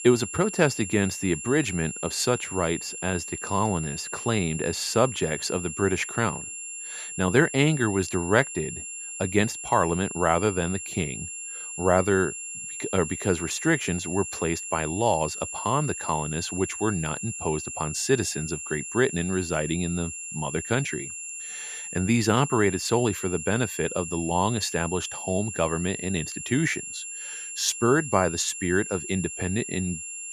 it was a protest against the abridgment of such rights as the colonists claimed as subjects of the British Crown now their anger was directed against parliament rather than the king rather because restrictions were placed by laws upon the colonists which were not imposed upon citizens of great britain and residing in the mother country and these operated solely for the benefit of the long established home government and institutions spurred by the spirit of independence